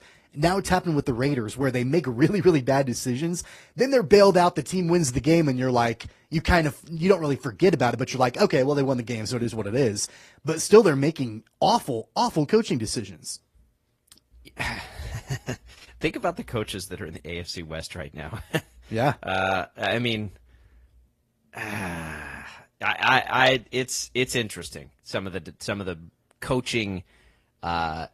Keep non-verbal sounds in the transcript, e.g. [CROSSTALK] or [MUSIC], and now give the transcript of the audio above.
now it's happened with the Raiders where they make really really bad decisions then they're bailed out the team wins the game and you're like you kind of you don't really forget about it but you're like okay well they won the game so it is what it is but still they're making awful awful coaching decisions [SIGHS] Think about the coaches that are in the AFC West right now. Yeah, uh, I mean, uh, I, I, I, it's it's interesting some of the some of the coaching uh,